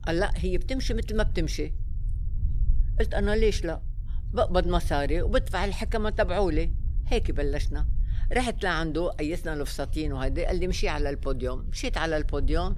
قال لا هي بتمشي مثل ما بتمشي قلت انا ليش لا بقبض مصاري وبدفع الحكمه تبعولي هيك بلشنا رحت لعنده قيسنا الفساتين وهيدا قال لي مشي على البوديوم مشيت على البوديوم